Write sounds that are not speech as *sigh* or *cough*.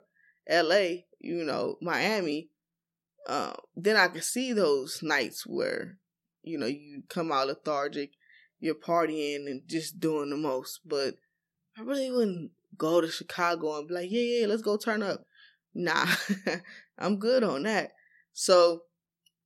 LA, you know, Miami. Uh, then I could see those nights where you know, you come out lethargic, you're partying and just doing the most, but I really wouldn't go to Chicago and be like, "Yeah, yeah, let's go turn up." Nah. *laughs* I'm good on that so